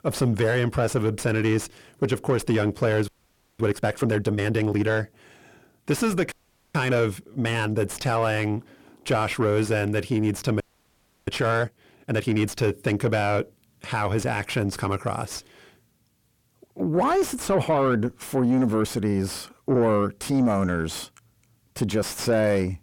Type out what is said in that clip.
of some very impressive obscenities, which, of course, the young players would expect from their demanding leader. This is the kind of man that's telling Josh Rosen that he needs to mature and that he needs to think about how his actions come across. Why is it so hard for universities or team owners to just say,